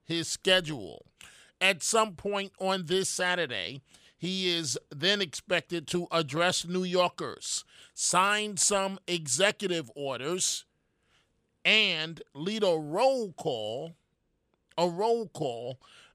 his schedule at some point on this saturday he is then expected to address new yorkers sign some executive orders and lead a roll call, a roll call,